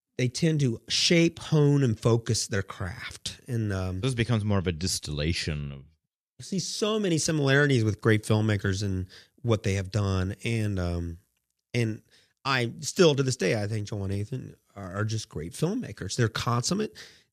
they tend to shape hone and focus their craft and um, this becomes more of a distillation of I see so many similarities with great filmmakers and what they have done and um and i still to this day i think john nathan are, are just great filmmakers they're consummate